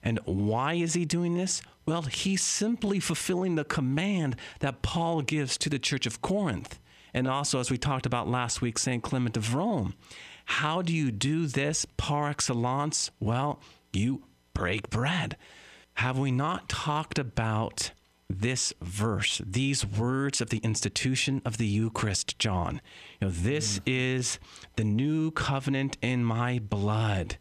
And why is he doing this? Well, he's simply fulfilling the command that Paul gives to the church of Corinth. And also, as we talked about last week, St. Clement of Rome. How do you do this par excellence? Well, you break bread. Have we not talked about this verse, these words of the institution of the Eucharist, John? You know, this mm. is the new covenant in my blood.